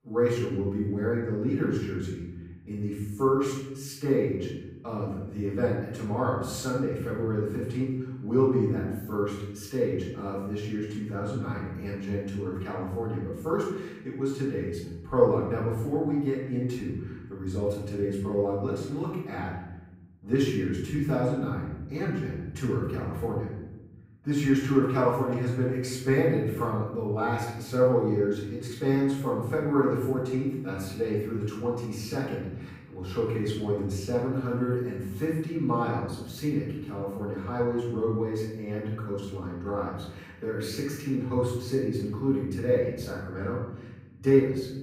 racer will be wearing the leader's jersey in the first stage. Of the event, and tomorrow, Sunday, February the 15th, will be that first stage of this year's 2009 Amgen Tour of California. But first, it was today's prologue. Now, before we get into the results of today's prologue, let's look at this year's 2009 Amgen Tour of California. This year's Tour of California has been expanded from the last several years. It expands from February the 14th, that's today through the 22nd, and will showcase more than 750 miles of scenic California highways, roadways, and coastline drives. There are 16 host cities including today in Sacramento, Davis,